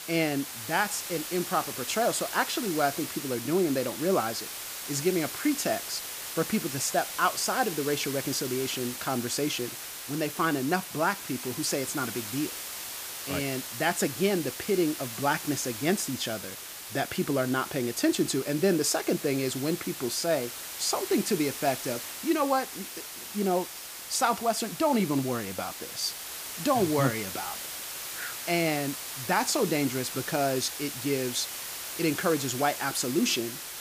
And that's an improper portrayal. So actually, what I think people are doing and they don't realize it is giving a pretext. For people to step outside of the racial reconciliation conversation when they find enough black people who say it's not a big deal. And that's again, the pitting of blackness against each other that people are not paying attention to. And then the second thing is when people say something to the effect of, you know what, you know, Southwestern, don't even worry about this. Don't worry about it. And that's so dangerous because it gives, it encourages white absolution